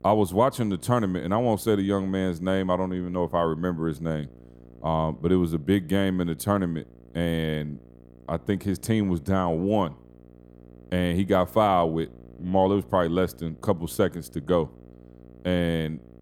I was watching the tournament, and I won't say the young man's name. I don't even know if I remember his name. Um, but it was a big game in the tournament, and I think his team was down one. And he got fouled with, more, it was probably less than a couple seconds to go. And